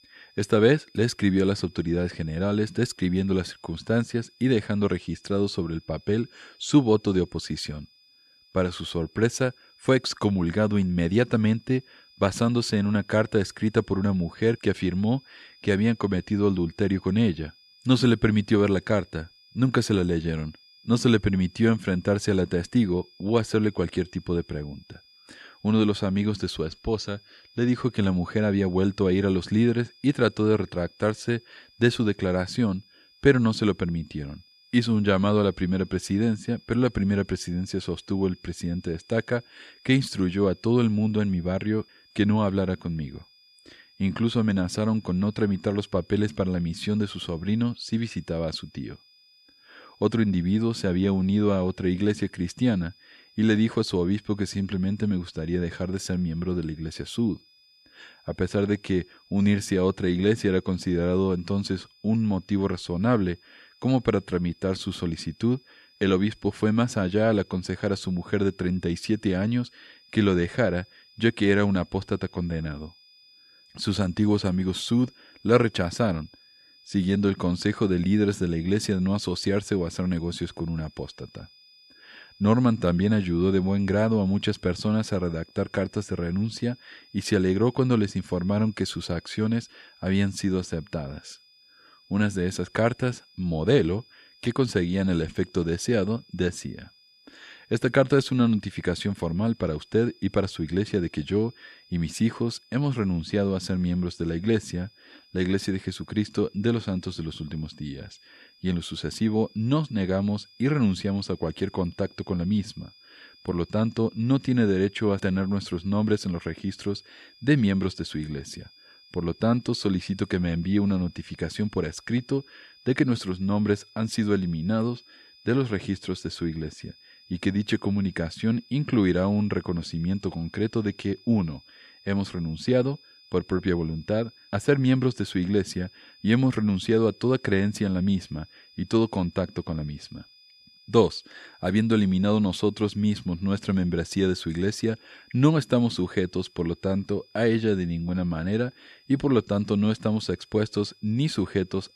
Esta vez le escribió a las autoridades generales, describiendo las circunstancias y dejando registrado sobre el papel su voto de oposición. Para su sorpresa, fue excomulgado inmediatamente, basándose en una carta escrita por una mujer que afirmó que habían cometido adulterio con ella. No se le permitió ver la carta. Nunca se la leyeron. No se le permitió enfrentarse a la testigo o hacerle cualquier tipo de pregunta. Uno de los amigos de su esposa le dijo que la mujer había vuelto a ir a los líderes y trató de retractarse de su declaración, pero no se lo permitieron. Hizo un llamado a la primera presidencia, pero la primera presidencia sostuvo el presidente de Estaca, que instruyó a todo el mundo en mi barrio que no hablara conmigo. Incluso amenazaron con no tramitar los papeles para la misión de su sobrino si visitaba a su tío otro individuo se había unido a otra iglesia cristiana, y le dijo a su obispo que simplemente me gustaría dejar de ser miembro de la iglesia Sud. A pesar de que unirse a otra iglesia era considerado entonces un motivo razonable como para tramitar su solicitud, el obispo fue más allá al aconsejar a su mujer de treinta y siete años que lo dejara, ya que era un apóstata condenado. Sus antiguos amigos Sud la rechazaron, Siguiendo el consejo de líderes de la iglesia de no asociarse o hacer negocios con una apóstata. Norman también ayudó de buen grado a muchas personas a redactar cartas de renuncia y se alegró cuando les informaron que sus acciones habían sido aceptadas. Unas de esas cartas modelo que conseguían el efecto deseado, decía esta carta es una notificación formal para usted y para su Iglesia de que yo y mis hijos hemos renunciado a ser miembros de la Iglesia, la Iglesia de Jesucristo de los Santos de los Últimos Días, y en lo sucesivo nos negamos y renunciamos a cualquier contacto con la misma. Por lo tanto, no tiene derecho a tener nuestros nombres en los registros de miembros de su Iglesia. Por lo tanto, solicito que me envíe una notificación por escrito de que nuestros nombres han sido eliminados de los registros de su Iglesia y que dicha comunicación incluirá un reconocimiento concreto de que 1. Hemos renunciado, por propia voluntad, a ser miembros de su Iglesia, y hemos renunciado a toda creencia en la misma y todo contacto con la misma. 2. Habiendo eliminado nosotros mismos nuestra membresía de su Iglesia, no estamos sujetos, por lo tanto, a ella de ninguna manera, y por lo tanto no estamos expuestos ni sujetos